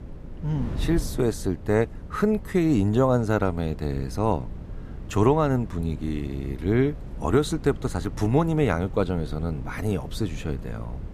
음. 실수했을 때 흔쾌히 인정한 사람에 대해서 조롱하는 분위기를 어렸을 때부터 사실 부모님의 양육과정에서는 많이 없애주셔야 돼요.